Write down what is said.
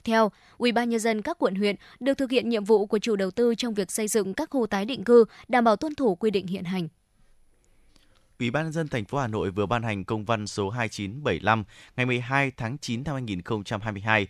theo. Ủy ban nhân dân các quận huyện được thực hiện nhiệm vụ của chủ đầu tư trong việc xây dựng các khu tái định cư, đảm bảo tuân thủ quy định hiện hành. Ủy ban nhân dân thành phố Hà Nội vừa ban hành công văn số 2975 ngày 12 tháng 9 năm 2022